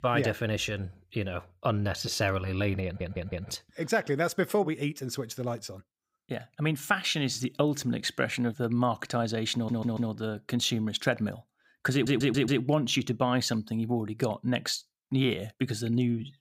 by yeah. definition you know unnecessarily lenient exactly that's before we eat and switch the lights on yeah i mean fashion is the ultimate expression of the marketization or the consumerist treadmill 'Cause it wants you to buy something you've already got next year because the new,